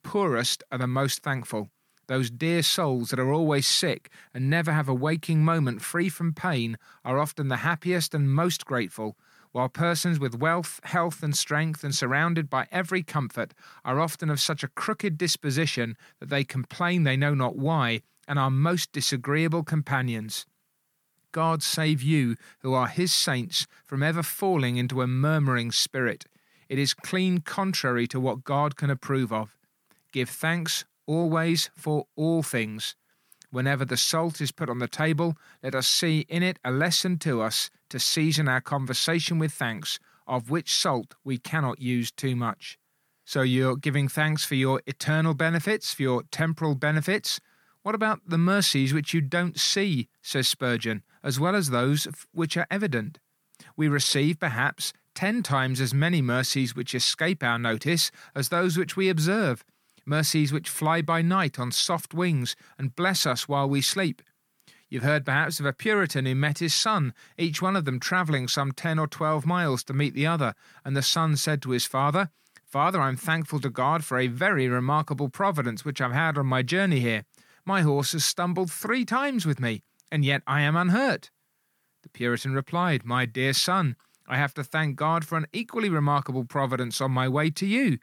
poorest are the most thankful. Those dear souls that are always sick and never have a waking moment free from pain are often the happiest and most grateful. While persons with wealth, health, and strength, and surrounded by every comfort, are often of such a crooked disposition that they complain they know not why, and are most disagreeable companions. God save you, who are His saints, from ever falling into a murmuring spirit. It is clean contrary to what God can approve of. Give thanks always for all things. Whenever the salt is put on the table, let us see in it a lesson to us to season our conversation with thanks, of which salt we cannot use too much. So you're giving thanks for your eternal benefits, for your temporal benefits. What about the mercies which you don't see, says Spurgeon, as well as those which are evident? We receive, perhaps, ten times as many mercies which escape our notice as those which we observe. Mercies which fly by night on soft wings, and bless us while we sleep. You've heard perhaps of a Puritan who met his son, each one of them travelling some ten or twelve miles to meet the other, and the son said to his father, Father, I'm thankful to God for a very remarkable providence which I've had on my journey here. My horse has stumbled three times with me, and yet I am unhurt. The Puritan replied, My dear son, I have to thank God for an equally remarkable providence on my way to you.